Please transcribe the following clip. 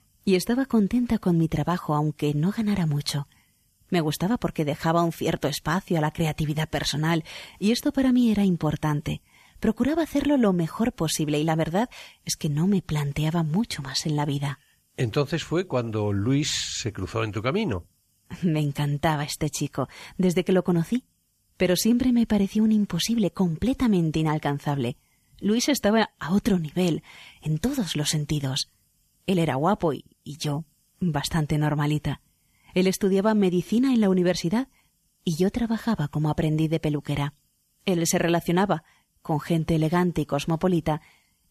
y estaba contenta con mi trabajo, aunque no ganara mucho. Me gustaba porque dejaba un cierto espacio a la creatividad personal, y esto para mí era importante. Procuraba hacerlo lo mejor posible y la verdad es que no me planteaba mucho más en la vida. Entonces fue cuando Luis se cruzó en tu camino. Me encantaba este chico desde que lo conocí, pero siempre me pareció un imposible, completamente inalcanzable. Luis estaba a otro nivel, en todos los sentidos. Él era guapo y, y yo bastante normalita. Él estudiaba medicina en la universidad y yo trabajaba como aprendiz de peluquera. Él se relacionaba, con gente elegante y cosmopolita,